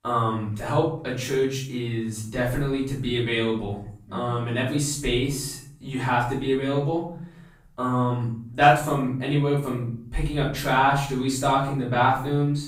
um to help a church is definitely to be available um in every space you have to be available um that's from anywhere from picking up trash to restocking the bathrooms